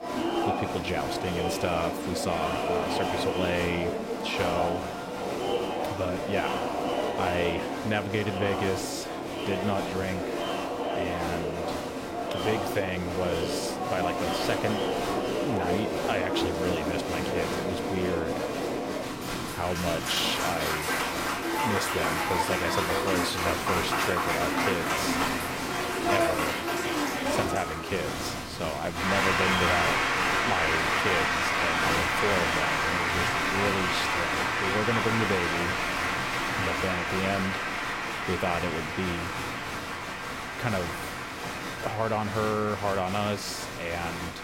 with people jousting and stuff. We saw a Cirque du Soleil show. But yeah, I navigated Vegas, did not drink. And the big thing was by like the second night, I actually really missed my kids. It was weird how much I missed them because like i said before this was our first trip without kids ever since having kids so i've never been without my kids and now we have four of them and it was just really strange we were going to bring the baby but then at the end we thought it would be kind of hard on her hard on us and